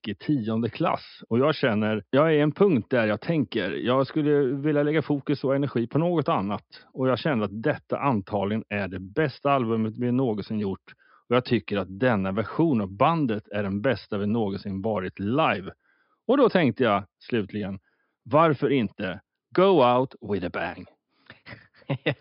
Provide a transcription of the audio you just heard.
i tionde klass och jag känner jag är i en punkt där jag tänker jag skulle vilja lägga fokus och energi på något annat. Och jag känner att detta antagligen är det bästa albumet vi någonsin gjort. Och jag tycker att denna version av bandet är den bästa vi någonsin varit live. Och då tänkte jag slutligen. Varför inte? Go out with a bang!